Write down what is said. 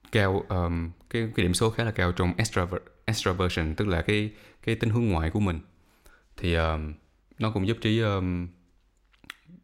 cao um, cái cái điểm số khá là cao trong extroversion extraver- tức là cái cái tính hướng ngoại của mình thì um, nó cũng giúp trí um,